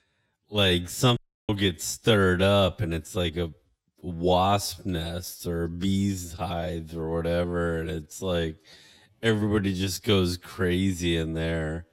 like something will get stirred up, and it's like a wasp nest or a bee's hive or whatever, and it's like everybody just goes crazy in there,